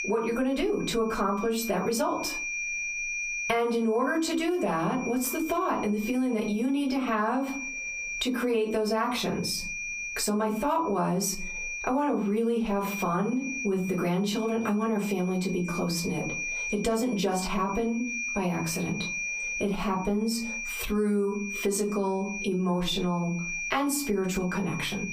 what you're gonna do to accomplish that result. And in order to do that, what's the thought and the feeling that you need to have to create those actions? So, my thought was I wanna really have fun with the grandchildren. I want our family to be close knit. It doesn't just happen by accident. It happens through physical, emotional, and spiritual connection.